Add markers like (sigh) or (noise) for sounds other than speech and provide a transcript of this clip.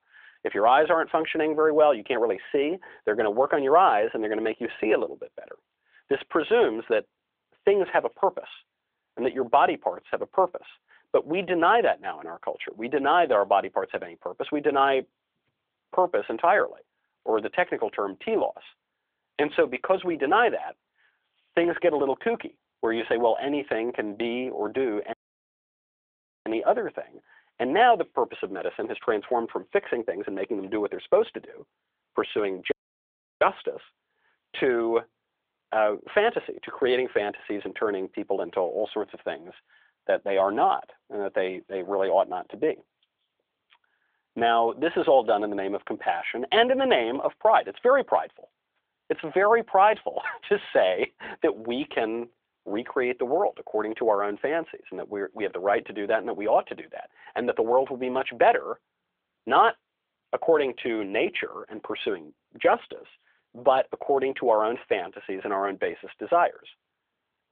If your eyes aren't functioning very well, you can't really see, they're going to work on your eyes and they're going to make you see a little bit better. This presumes that things have a purpose and that your body parts have a purpose. But we deny that now in our culture. We deny that our body parts have any purpose. We deny purpose entirely or the technical term T loss. And so because we deny that, things get a little kooky. Where you say, well, anything can be or do any other thing. And now the purpose of medicine has transformed from fixing things and making them do what they're supposed to do, pursuing justice, to uh, fantasy, to creating fantasies and turning people into all sorts of things that they are not and that they, they really ought not to be. Now, this is all done in the name of compassion and in the name of pride. It's very prideful. It's very prideful (laughs) to say that we can. Recreate the world according to our own fancies, and that we're, we have the right to do that, and that we ought to do that, and that the world will be much better, not according to nature and pursuing justice, but according to our own fantasies and our own basis desires.